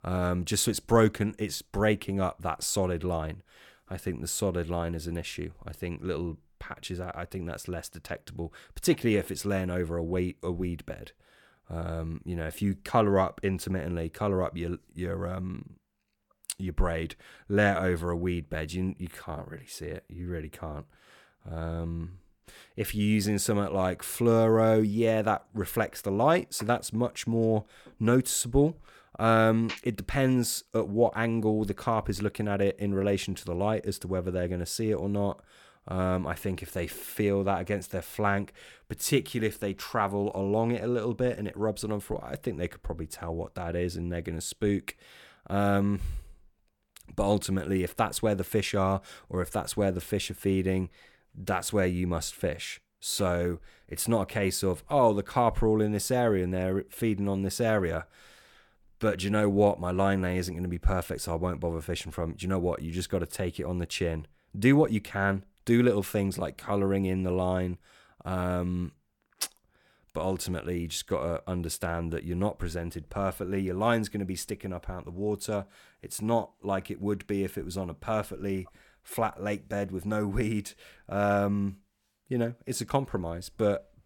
Um, just so it's broken, it's breaking up that solid line. I think the solid line is an issue. I think little patches. I think that's less detectable, particularly if it's laying over a weed a weed bed. Um, you know, if you colour up intermittently, colour up your your um your braid lay it over a weed bed, you, you can't really see it, you really can't. Um, if you're using something like fluoro, yeah, that reflects the light, so that's much more noticeable. Um, it depends at what angle the carp is looking at it in relation to the light as to whether they're going to see it or not. Um, I think if they feel that against their flank, particularly if they travel along it a little bit and it rubs it on, I think they could probably tell what that is and they're going to spook. Um, but ultimately, if that's where the fish are, or if that's where the fish are feeding, that's where you must fish. So it's not a case of, oh, the carp are all in this area and they're feeding on this area. But do you know what? My line lay isn't going to be perfect, so I won't bother fishing from. It. Do you know what? You just got to take it on the chin. Do what you can, do little things like coloring in the line. Um, but ultimately, you just got to understand that you're not presented perfectly. Your line's going to be sticking up out of the water. It's not like it would be if it was on a perfectly flat lake bed with no weed. Um, you know, it's a compromise. But